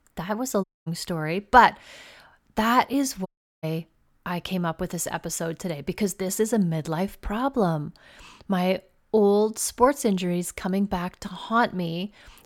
that was a long story but that is why i came up with this episode today because this is a midlife problem my old sports injuries coming back to haunt me